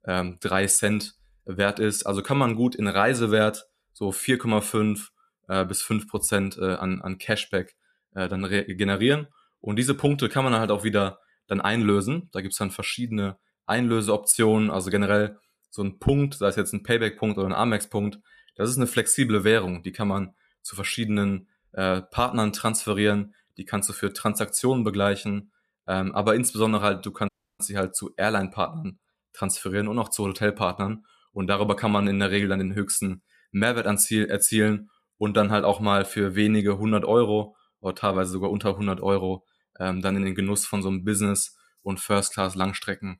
3 Cent Wert ist. Also kann man gut in Reisewert so 4,5 äh, bis 5 Prozent äh, an, an Cashback äh, dann re- generieren. Und diese Punkte kann man halt auch wieder dann einlösen. Da gibt es dann verschiedene Einlöseoptionen. Also generell so ein Punkt, sei es jetzt ein Payback-Punkt oder ein AMEX-Punkt, das ist eine flexible Währung. Die kann man zu verschiedenen äh, Partnern transferieren. Die kannst du für Transaktionen begleichen. Ähm, aber insbesondere halt, du kannst sie halt zu Airline-Partnern transferieren und auch zu Hotelpartnern. Und darüber kann man in der Regel dann den höchsten Mehrwert erzielen und dann halt auch mal für wenige 100 Euro oder teilweise sogar unter 100 Euro. Dann in den Genuss von so einem Business- und